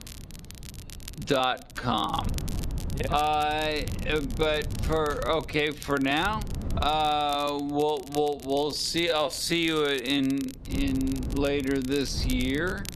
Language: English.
uh, but for okay for now'll uh, we'll, we we'll, we'll see I'll see you in, in later this year,